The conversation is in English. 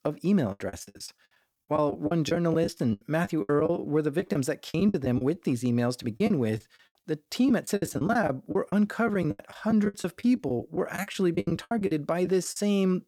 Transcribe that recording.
of email addresses. While one journalist and Matthew Earle were the victims that came to them with these emails to begin with, the team at Citizen Lab were uncovering that hundreds of people were actually being targeted by this same